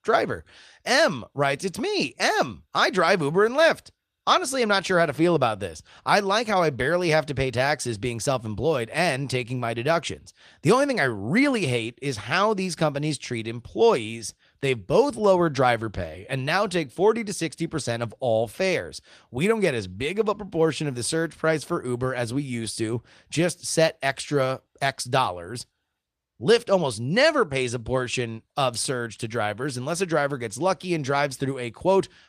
driver. M writes, It's me, M. I drive Uber and Lyft. Honestly, I'm not sure how to feel about this. I like how I barely have to pay taxes being self employed and taking my deductions. The only thing I really hate is how these companies treat employees. They've both lowered driver pay and now take 40 to 60% of all fares. We don't get as big of a proportion of the surge price for Uber as we used to, just set extra X dollars. Lyft almost never pays a portion of surge to drivers unless a driver gets lucky and drives through a quote,